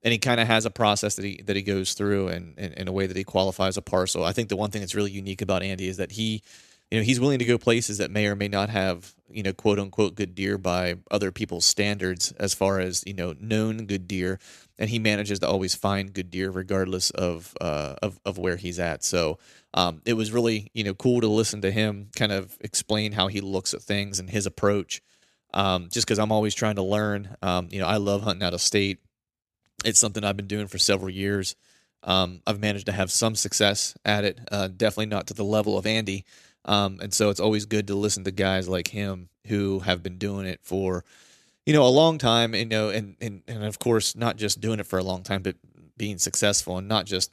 And he kind of has a process that he that he goes through, and in a way that he qualifies a parcel. I think the one thing that's really unique about Andy is that he, you know, he's willing to go places that may or may not have you know quote unquote good deer by other people's standards, as far as you know known good deer. And he manages to always find good deer regardless of uh, of, of where he's at. So um, it was really you know cool to listen to him kind of explain how he looks at things and his approach. Um, just because I'm always trying to learn, um, you know, I love hunting out of state. It's something I've been doing for several years. Um, I've managed to have some success at it, uh, definitely not to the level of Andy. Um, and so it's always good to listen to guys like him who have been doing it for, you know, a long time. You know, and, and and of course not just doing it for a long time, but being successful and not just